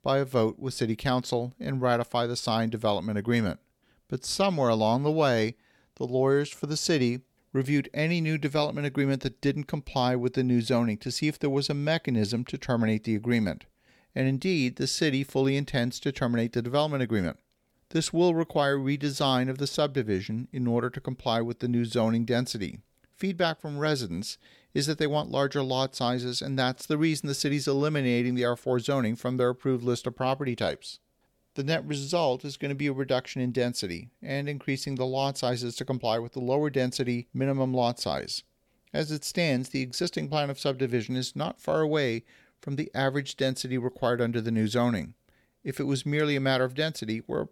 by a vote with city council and ratify the signed development agreement but somewhere along the way the lawyers for the city Reviewed any new development agreement that didn't comply with the new zoning to see if there was a mechanism to terminate the agreement. And indeed, the city fully intends to terminate the development agreement. This will require redesign of the subdivision in order to comply with the new zoning density. Feedback from residents is that they want larger lot sizes, and that's the reason the city is eliminating the R4 zoning from their approved list of property types. The net result is going to be a reduction in density and increasing the lot sizes to comply with the lower density minimum lot size. As it stands, the existing plan of subdivision is not far away from the average density required under the new zoning. If it was merely a matter of density, we're